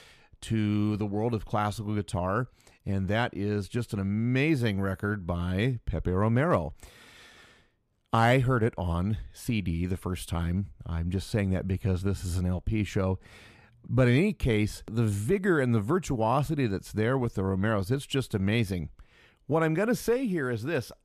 to the world of classical guitar and that is just an amazing record by pepe romero i heard it on cd the first time i'm just saying that because this is an lp show but in any case the vigor and the virtuosity that's there with the romeros it's just amazing what i'm going to say here is this